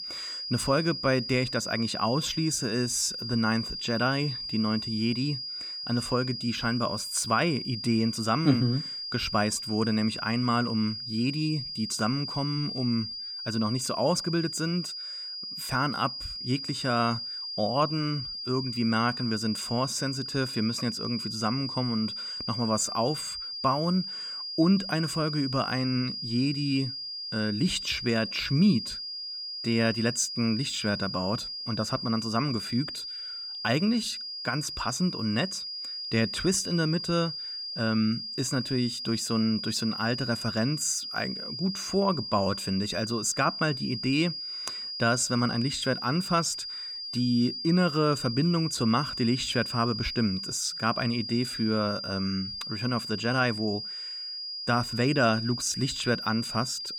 eine Folge bei der ich das eigentlich ausschließe ist the ninth Jedi die neunte Jedi eine Folge die scheinbar aus zwei Ideen zusammengespeist mhm. wurde nämlich einmal um Jedi die zusammenkommen um also noch nicht so ausgebildet sind fernab jeglicher Orden irgendwie merken wir sind force sensitive wir müssen jetzt irgendwie zusammenkommen und noch mal was aufbauen und eine Folge über einen Jedi äh, Lichtschwert-Schmied, der die letzten Lichtschwerter baut. Und das hat man dann zusammengefügt. Eigentlich ganz passend und nett. Der Twist in der Mitte ähm, ist natürlich durch so eine durch alte Referenz gut vorgebaut, finde ich. Also es gab mal die Idee, dass wenn man ein Lichtschwert anfasst, die innere Verbindung zur Macht die Lichtschwertfarbe bestimmt. Es gab eine Idee für ähm, Return of the Jedi, wo... Darth Vader Lux Lichtschwert anfasst,